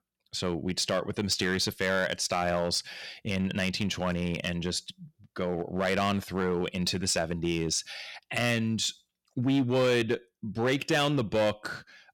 so we'd start with the mysterious affair at styles in 1920 and just go right on through into the 70s and we would break down the book